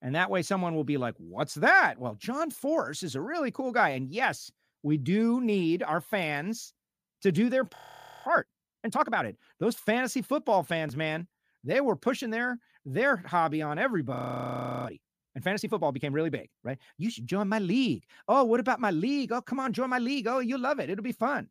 and that way someone will be like what's that well john force is a really cool guy and yes we do need our fans to do their part and talk about it those fantasy football fans man they were pushing their their hobby on everybody and fantasy football became really big right you should join my league oh what about my league oh come on join my league oh you love it it'll be fun